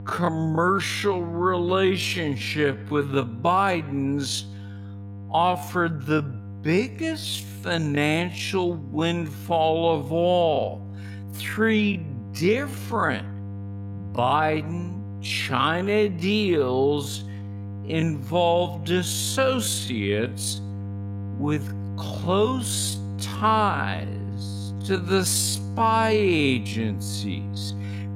commercial relationship with the Bidens offered the biggest financial windfall of all. Three different Biden China deals involved associates with close ties to the spy agencies,